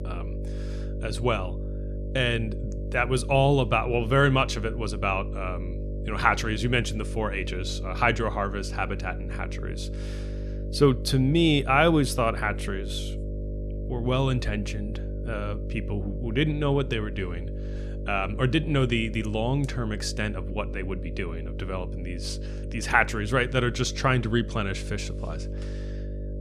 um, as well, and that was all about well, very much of it was about um, you know hatcheries. You mentioned the four H's: uh, hydro, harvest, habitat, and hatcheries. So to me, I always thought hatcheries were well-intentioned uh, people who, who didn't know what they were doing, um, or didn't know the the long-term extent of what they would be doing of developing these these hatcheries, right? That are just trying to replenish fish supplies.